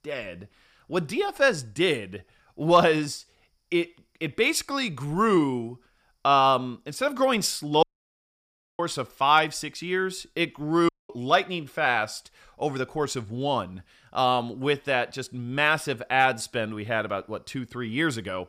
dead. What DFS did was it it basically grew. Um, instead of growing slowly course of five, six years, it grew lightning fast over the course of one um, with that just massive ad spend we had about, what, two, three years ago.